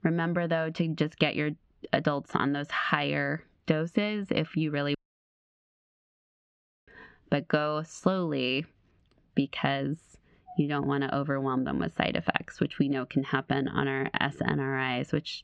Remember, though, to just get your adults on those higher. Doses, if you really but go slowly because you don't want to overwhelm them with side effects, which we know can happen on our SNRIs, which